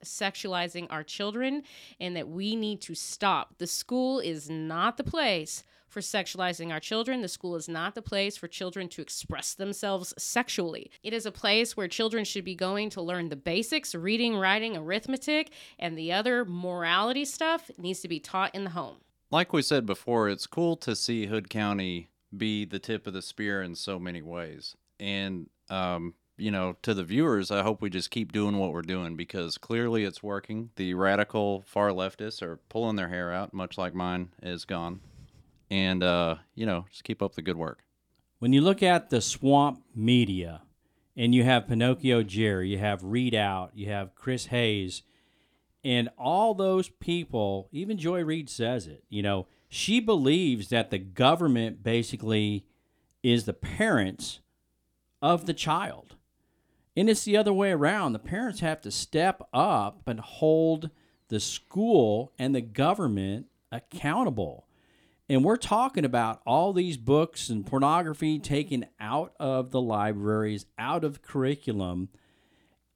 sexualizing our children and that we need to stop. The school is not the place. For sexualizing our children, the school is not the place for children to express themselves sexually. It is a place where children should be going to learn the basics: reading, writing, arithmetic, and the other morality stuff needs to be taught in the home. Like we said before, it's cool to see Hood County be the tip of the spear in so many ways. And um, you know, to the viewers, I hope we just keep doing what we're doing because clearly it's working. The radical far leftists are pulling their hair out, much like mine is gone and uh, you know just keep up the good work when you look at the swamp media and you have pinocchio jerry you have reed out, you have chris hayes and all those people even joy reed says it you know she believes that the government basically is the parents of the child and it's the other way around the parents have to step up and hold the school and the government accountable and we're talking about all these books and pornography taken out of the libraries, out of curriculum.